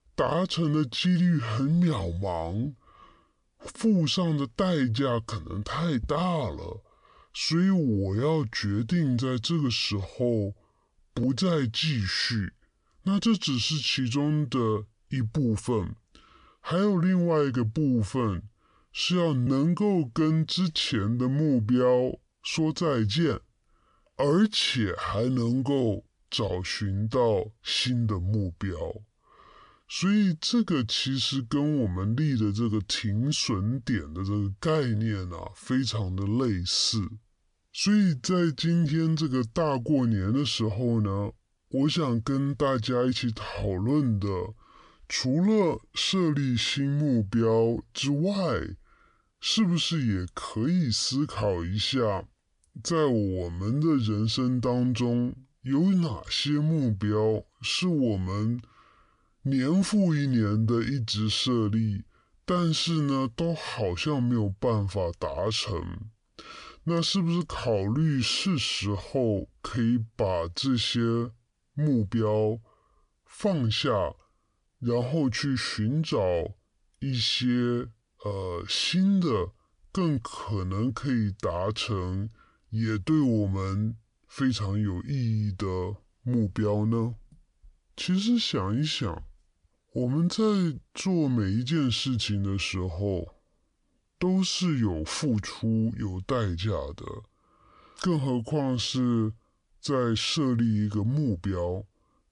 达成的几率很渺茫，付上的代价可能太大了，所以我要决定在这个时候不再继续。那这只是其中的一部分，还有另外一个部分。是要能够跟之前的目标说再见，而且还能够找寻到新的目标，所以这个其实跟我们立的这个停损点的这个概念啊，非常的类似。所以在今天这个大过年的时候呢，我想跟大家一起讨论的，除了设立新目标之外，是不是也可以思考一下，在我们的人生当中有哪些目标是我们年复一年的一直设立？但是呢，都好像没有办法达成，那是不是考虑是时候可以把这些目标放下，然后去寻找一些呃新的更可能可以达成，也对我们非常有意义的目标呢？其实想一想，我们在做每一件事情的时候，都是有付出有代价的，更何况是在设立一个目标